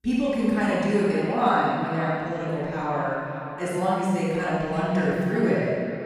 people can kind of do what they want when they're in political power as long as they kind of blunder through it.